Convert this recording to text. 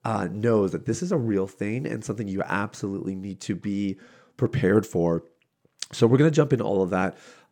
uh, knows that this is a real thing and something you absolutely need to be prepared for. So we're gonna jump into all of that